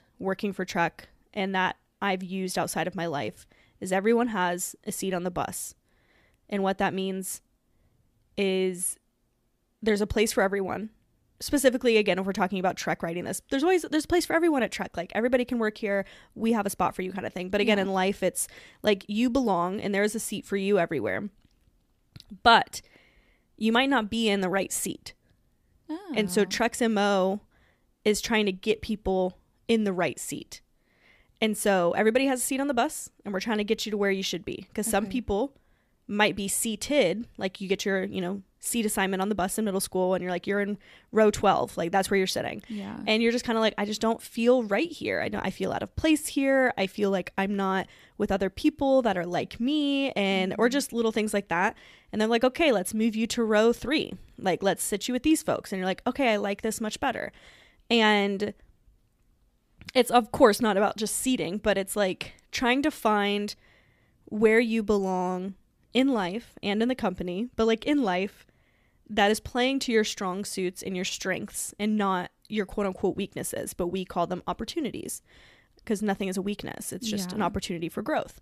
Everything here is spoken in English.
working for truck and that i've used outside of my life is everyone has a seat on the bus and what that means is there's a place for everyone Specifically again, if we're talking about trek riding this, there's always there's a place for everyone at Trek. Like everybody can work here. We have a spot for you kind of thing. But again, yeah. in life, it's like you belong and there is a seat for you everywhere. But you might not be in the right seat. Oh. And so Trucks MO is trying to get people in the right seat. And so everybody has a seat on the bus and we're trying to get you to where you should be. Because some okay. people might be seated like you get your you know seat assignment on the bus in middle school and you're like you're in row 12 like that's where you're sitting yeah and you're just kind of like i just don't feel right here i know i feel out of place here i feel like i'm not with other people that are like me and or just little things like that and they're like okay let's move you to row three like let's sit you with these folks and you're like okay i like this much better and it's of course not about just seating but it's like trying to find where you belong in life and in the company but like in life that is playing to your strong suits and your strengths and not your quote unquote weaknesses but we call them opportunities because nothing is a weakness it's just yeah. an opportunity for growth